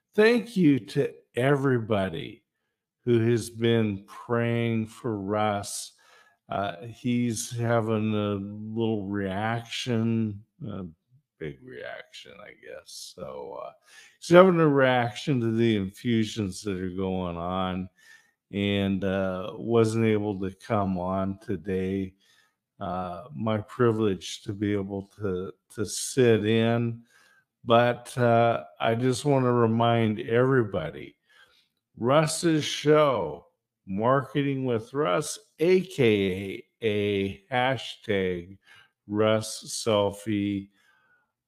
Thank you to everybody who has been praying for Russ. Uh, He's having a little reaction, a big reaction, I guess. So uh, he's having a reaction to the infusions that are going on and uh, wasn't able to come on today. Uh, My privilege to be able to to sit in. But uh, I just want to remind everybody Russ's show marketing with Russ aka a hashtag Russ selfie